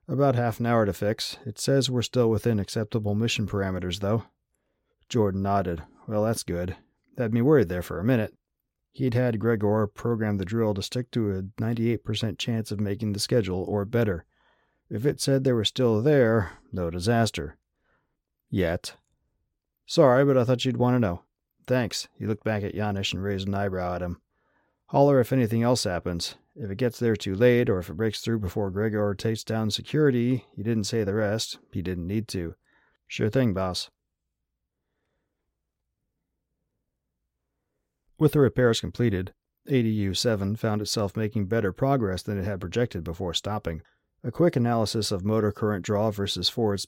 About half an hour to fix. It says we're still within acceptable mission parameters, though. Jordan nodded. Well, that's good. Had me worried there for a minute. He'd had Gregor program the drill to stick to a ninety eight percent chance of making the schedule or better. If it said they were still there, no disaster. Yet, Sorry, but I thought you'd want to know. Thanks. He looked back at Yanish and raised an eyebrow at him. Holler if anything else happens. If it gets there too late, or if it breaks through before Gregor takes down security, he didn't say the rest. He didn't need to. Sure thing, boss. With the repairs completed, ADU 7 found itself making better progress than it had projected before stopping. A quick analysis of motor current draw versus forward